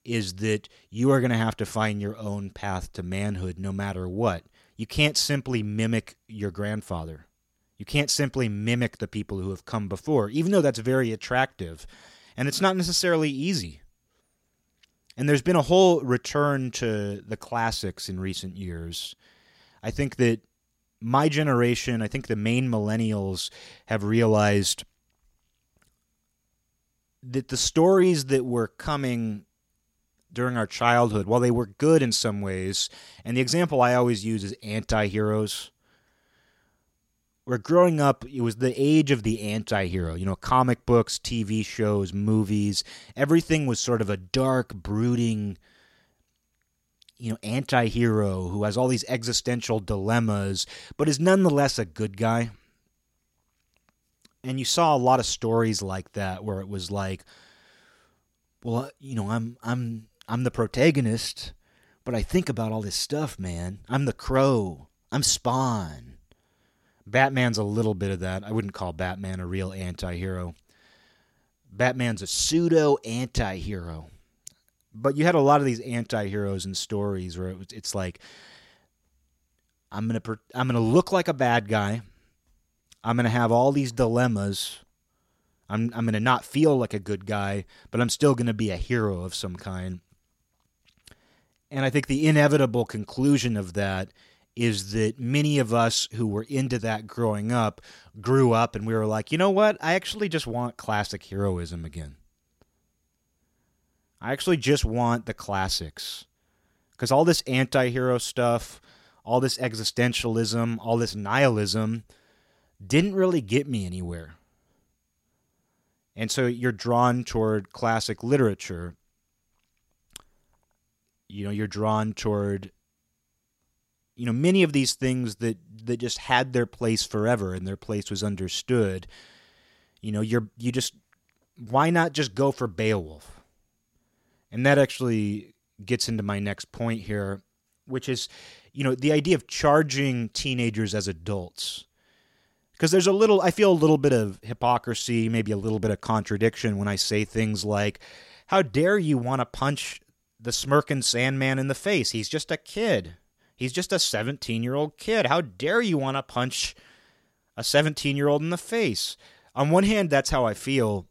is that you are going to have to find your own path to manhood no matter what. You can't simply mimic your grandfather. You can't simply mimic the people who have come before, even though that's very attractive. And it's not necessarily easy. And there's been a whole return to the classics in recent years. I think that. My generation, I think the main millennials have realized that the stories that were coming during our childhood, while they were good in some ways, and the example I always use is anti heroes, where growing up it was the age of the anti hero, you know, comic books, TV shows, movies, everything was sort of a dark, brooding you know anti-hero who has all these existential dilemmas but is nonetheless a good guy and you saw a lot of stories like that where it was like well you know I'm I'm I'm the protagonist but I think about all this stuff man I'm the crow I'm spawn batman's a little bit of that i wouldn't call batman a real anti-hero batman's a pseudo anti-hero but you had a lot of these anti heroes and stories where it was, it's like, I'm going to look like a bad guy. I'm going to have all these dilemmas. I'm, I'm going to not feel like a good guy, but I'm still going to be a hero of some kind. And I think the inevitable conclusion of that is that many of us who were into that growing up grew up and we were like, you know what? I actually just want classic heroism again. I actually just want the classics. Cuz all this anti-hero stuff, all this existentialism, all this nihilism didn't really get me anywhere. And so you're drawn toward classic literature. You know, you're drawn toward you know, many of these things that that just had their place forever and their place was understood. You know, you're you just why not just go for Beowulf? and that actually gets into my next point here, which is, you know, the idea of charging teenagers as adults. because there's a little, i feel a little bit of hypocrisy, maybe a little bit of contradiction when i say things like, how dare you want to punch the smirking sandman in the face? he's just a kid. he's just a 17-year-old kid. how dare you want to punch a 17-year-old in the face? on one hand, that's how i feel.